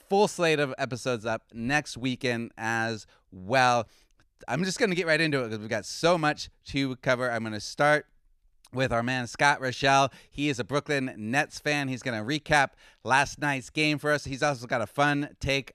full slate of episodes up next weekend as well. I'm just going to get right into it because we've got so much to cover. I'm going to start with our man Scott Rochelle. He is a Brooklyn Nets fan. He's going to recap last night's game for us. He's also got a fun take